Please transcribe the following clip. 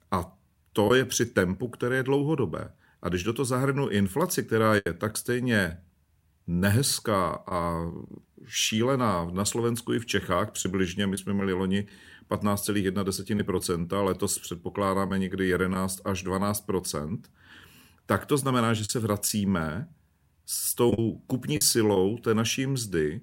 A to je při tempu, které je dlouhodobé. A když do toho zahrnu inflaci, která je tak stejně nehezká a šílená na Slovensku i v Čechách přibližně, my jsme měli loni 15,1%, letos předpokládáme někdy 11 až 12%, tak to znamená, že se vracíme s tou kupní silou té naší mzdy